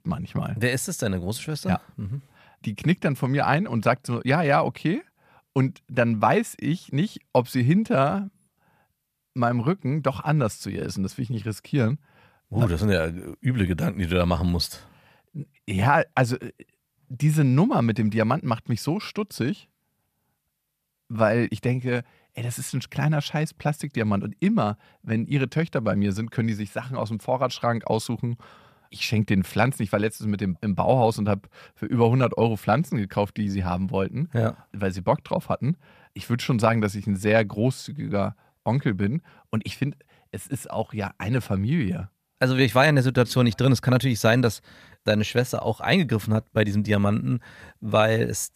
manchmal. Wer ist das deine große Schwester? Ja. Mhm. Die knickt dann von mir ein und sagt so ja ja okay und dann weiß ich nicht, ob sie hinter meinem Rücken doch anders zu ihr ist und das will ich nicht riskieren. Oh uh, also, das sind ja üble Gedanken, die du da machen musst. Ja also diese Nummer mit dem Diamanten macht mich so stutzig, weil ich denke Ey, das ist ein kleiner scheiß Plastikdiamant. Und immer, wenn ihre Töchter bei mir sind, können die sich Sachen aus dem Vorratschrank aussuchen. Ich schenke den Pflanzen. Ich war letztens mit dem im Bauhaus und habe für über 100 Euro Pflanzen gekauft, die sie haben wollten, ja. weil sie Bock drauf hatten. Ich würde schon sagen, dass ich ein sehr großzügiger Onkel bin. Und ich finde, es ist auch ja eine Familie. Also, ich war ja in der Situation nicht drin. Es kann natürlich sein, dass. Deine Schwester auch eingegriffen hat bei diesem Diamanten, weil es